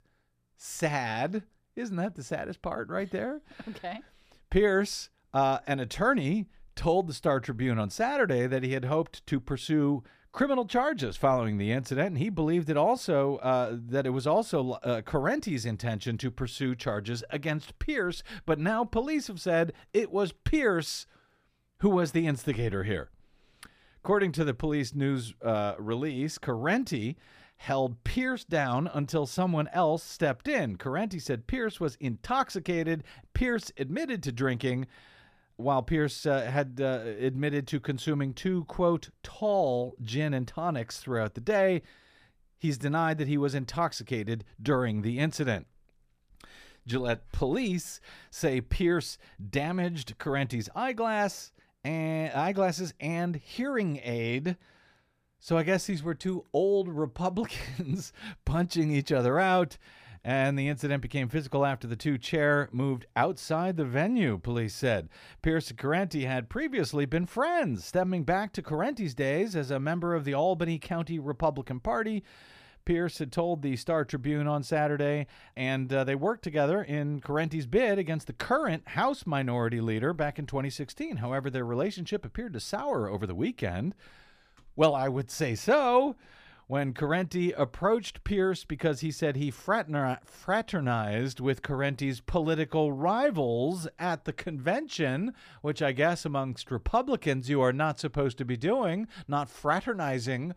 Sad. Isn't that the saddest part right there? okay. Pierce, uh, an attorney, told the Star Tribune on Saturday that he had hoped to pursue criminal charges following the incident and he believed it also uh, that it was also uh, Correnti's intention to pursue charges against Pierce but now police have said it was Pierce who was the instigator here according to the police news uh, release Correnti held Pierce down until someone else stepped in Correnti said Pierce was intoxicated Pierce admitted to drinking while Pierce uh, had uh, admitted to consuming two "quote tall" gin and tonics throughout the day, he's denied that he was intoxicated during the incident. Gillette police say Pierce damaged Carenti's eyeglass and eyeglasses and hearing aid. So I guess these were two old Republicans punching each other out. And the incident became physical after the two chair moved outside the venue. Police said Pierce and Carrente had previously been friends, stemming back to Correnti's days as a member of the Albany County Republican Party. Pierce had told the Star Tribune on Saturday, and uh, they worked together in Correnti's bid against the current House minority leader back in 2016. However, their relationship appeared to sour over the weekend. Well, I would say so. When Correnti approached Pierce because he said he fraternized with Correnti's political rivals at the convention, which I guess amongst republicans you are not supposed to be doing, not fraternizing